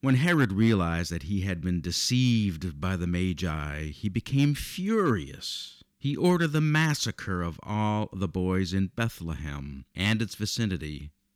When Herod realized that he had been deceived by the Magi, he became furious. He ordered the massacre of all the boys in Bethlehem and its vicinity,